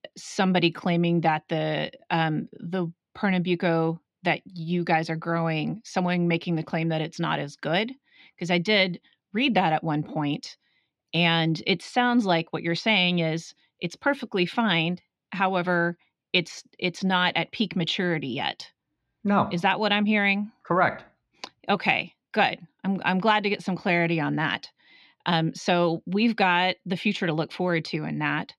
somebody claiming that the um, the Pernambuco that you guys are growing, someone making the claim that it's not as good. Because I did read that at one point, and it sounds like what you're saying is it's perfectly fine. However, it's it's not at peak maturity yet. No. Is that what I'm hearing? Correct. Okay. Good. I'm, I'm glad to get some clarity on that um, so we've got the future to look forward to in that